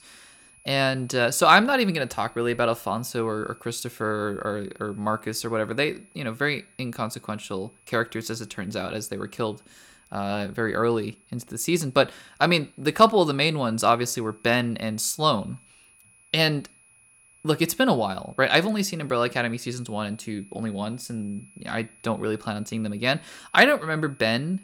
And uh, so I'm not even going to talk really about Alfonso or, or Christopher or or Marcus or whatever. They, you know, very inconsequential characters as it turns out, as they were killed. Uh, very early into the season but i mean the couple of the main ones obviously were ben and sloan and look it's been a while right i've only seen umbrella academy seasons one and two only once and i don't really plan on seeing them again i don't remember ben